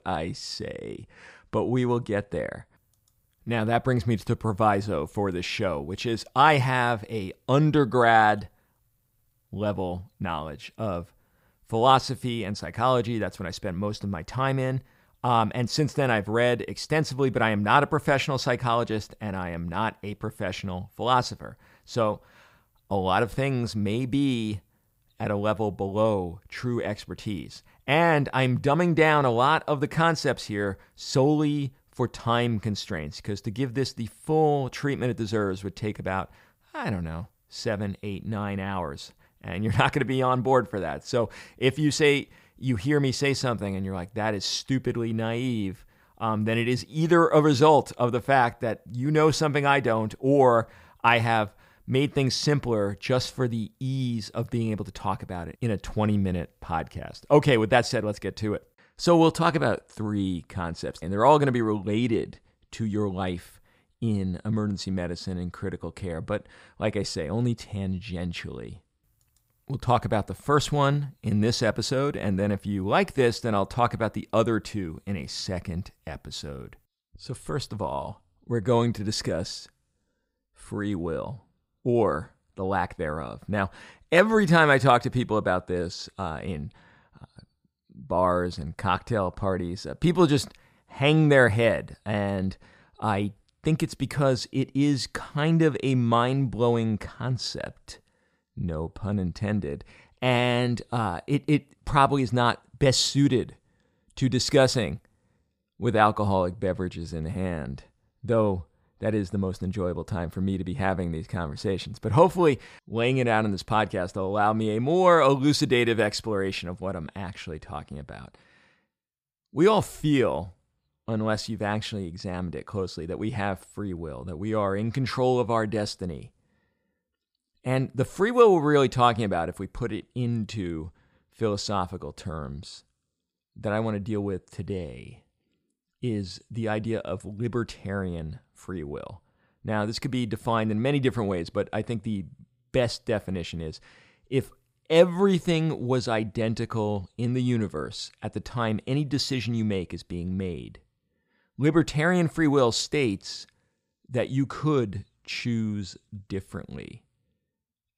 i say but we will get there now that brings me to the proviso for this show which is i have a undergrad level knowledge of philosophy and psychology that's what i spent most of my time in And since then, I've read extensively, but I am not a professional psychologist and I am not a professional philosopher. So, a lot of things may be at a level below true expertise. And I'm dumbing down a lot of the concepts here solely for time constraints because to give this the full treatment it deserves would take about, I don't know, seven, eight, nine hours. And you're not going to be on board for that. So, if you say, you hear me say something and you're like, that is stupidly naive, um, then it is either a result of the fact that you know something I don't, or I have made things simpler just for the ease of being able to talk about it in a 20 minute podcast. Okay, with that said, let's get to it. So, we'll talk about three concepts, and they're all going to be related to your life in emergency medicine and critical care. But, like I say, only tangentially. We'll talk about the first one in this episode. And then, if you like this, then I'll talk about the other two in a second episode. So, first of all, we're going to discuss free will or the lack thereof. Now, every time I talk to people about this uh, in uh, bars and cocktail parties, uh, people just hang their head. And I think it's because it is kind of a mind blowing concept. No pun intended. And uh, it, it probably is not best suited to discussing with alcoholic beverages in hand, though that is the most enjoyable time for me to be having these conversations. But hopefully, laying it out in this podcast will allow me a more elucidative exploration of what I'm actually talking about. We all feel, unless you've actually examined it closely, that we have free will, that we are in control of our destiny. And the free will we're really talking about, if we put it into philosophical terms, that I want to deal with today is the idea of libertarian free will. Now, this could be defined in many different ways, but I think the best definition is if everything was identical in the universe at the time any decision you make is being made, libertarian free will states that you could choose differently.